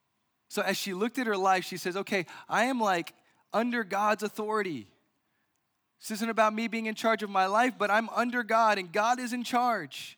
So as she looked at her life, she says, "Okay, I am like under God's authority." This isn't about me being in charge of my life but I'm under God and God is in charge.